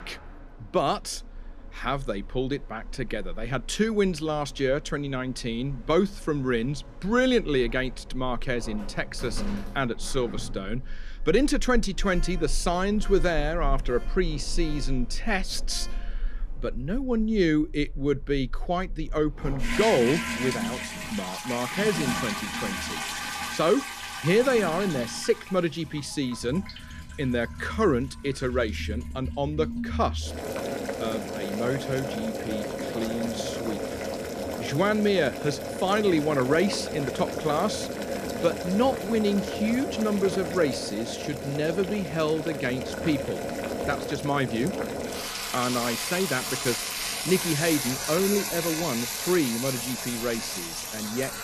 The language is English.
But have they pulled it back together. They had two wins last year 2019 both from Rins brilliantly against Marquez in Texas and at Silverstone. But into 2020 the signs were there after a pre-season tests but no one knew it would be quite the open goal without Marc Marquez in 2020. So, here they are in their sixth MotoGP GP season in their current iteration and on the cusp of a MotoGP clean sweep, Juan Mir has finally won a race in the top class, but not winning huge numbers of races should never be held against people. That's just my view, and I say that because Nicky Hayden only ever won three MotoGP races, and yet